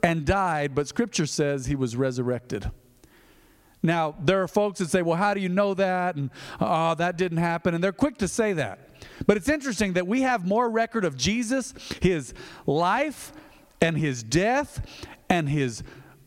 and died, but scripture says he was resurrected. Now, there are folks that say, Well, how do you know that? And oh, that didn't happen. And they're quick to say that. But it's interesting that we have more record of Jesus, his life. And his death, and his